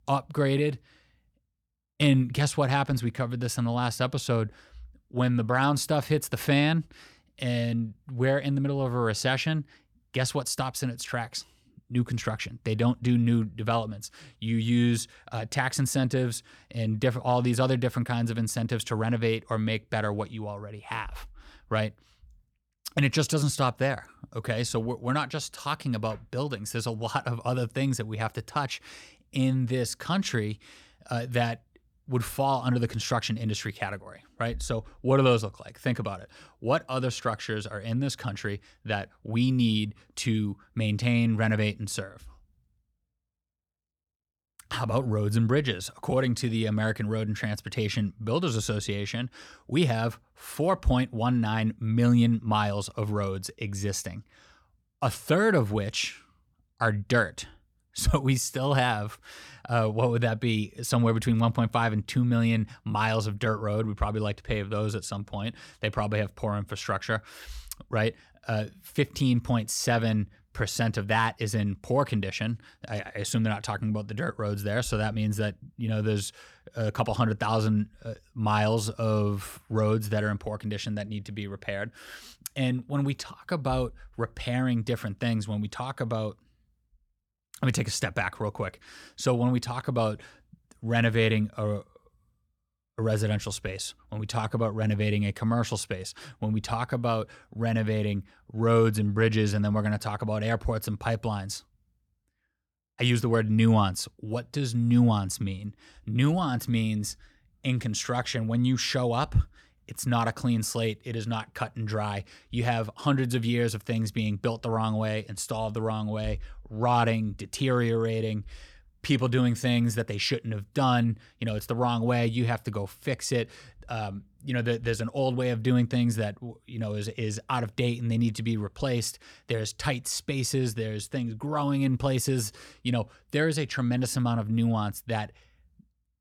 upgraded. And guess what happens? We covered this in the last episode. When the brown stuff hits the fan and we're in the middle of a recession, guess what stops in its tracks? New construction. They don't do new developments. You use uh, tax incentives and diff- all these other different kinds of incentives to renovate or make better what you already have, right? And it just doesn't stop there, okay? So we're, we're not just talking about buildings. There's a lot of other things that we have to touch in this country uh, that. Would fall under the construction industry category, right? So, what do those look like? Think about it. What other structures are in this country that we need to maintain, renovate, and serve? How about roads and bridges? According to the American Road and Transportation Builders Association, we have 4.19 million miles of roads existing, a third of which are dirt so we still have uh, what would that be somewhere between 1.5 and 2 million miles of dirt road we'd probably like to pave those at some point they probably have poor infrastructure right 15.7% uh, of that is in poor condition I, I assume they're not talking about the dirt roads there so that means that you know there's a couple hundred thousand uh, miles of roads that are in poor condition that need to be repaired and when we talk about repairing different things when we talk about let me take a step back real quick. So, when we talk about renovating a, a residential space, when we talk about renovating a commercial space, when we talk about renovating roads and bridges, and then we're going to talk about airports and pipelines, I use the word nuance. What does nuance mean? Nuance means in construction, when you show up, it's not a clean slate. It is not cut and dry. You have hundreds of years of things being built the wrong way, installed the wrong way, rotting, deteriorating. People doing things that they shouldn't have done. You know, it's the wrong way. You have to go fix it. Um, you know, the, there's an old way of doing things that you know is is out of date, and they need to be replaced. There's tight spaces. There's things growing in places. You know, there is a tremendous amount of nuance that